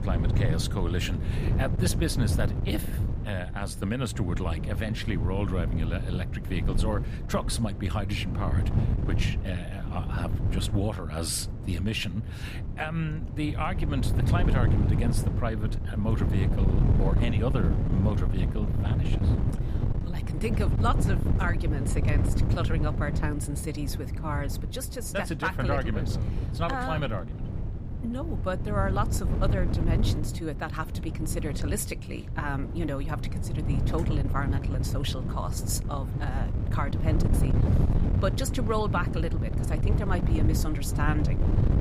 Climate Chaos Coalition. Uh, this business that, if, uh, as the minister would like, eventually we're all driving ele- electric vehicles or trucks might be hydrogen powered, which uh, have just water as the emission. Um, the argument, the climate argument against the private motor vehicle or any other motor vehicle, vanishes well i can think of lots of arguments against cluttering up our towns and cities with cars but just to step that's a different back a bit, argument though it's not a climate um, argument no but there are lots of other dimensions to it that have to be considered holistically um, you know you have to consider the total environmental and social costs of uh, car dependency but just to roll back a little bit, because I think there might be a misunderstanding.